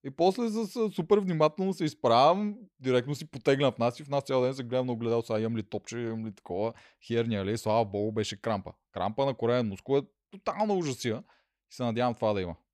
И после за супер внимателно се изправям, директно си потегна в нас и в нас цял ден се гледам на огледал, сега имам ли топче, имам ли такова, херния ли, слава богу, беше крампа. Крампа на корея мускул е тотално ужасия и се надявам това да има.